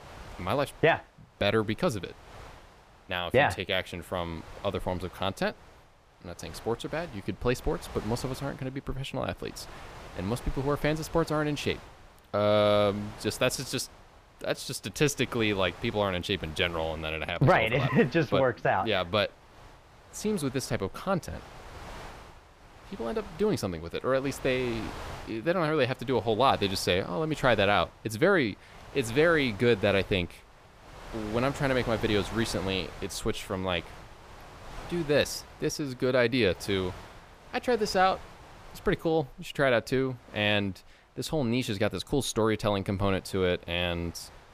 and my life yeah better because of it now if yeah. you take action from other forms of content i'm not saying sports are bad you could play sports but most of us aren't going to be professional athletes and most people who are fans of sports aren't in shape um just that's it's just, just that's just statistically like people aren't in shape in general and then it happens. Right. It just but works out. Yeah. But it seems with this type of content, people end up doing something with it. Or at least they they don't really have to do a whole lot. They just say, Oh, let me try that out. It's very it's very good that I think when I'm trying to make my videos recently, it switched from like, do this. This is a good idea to I tried this out. It's pretty cool. You should try it out too. And this whole niche has got this cool storytelling component to it, and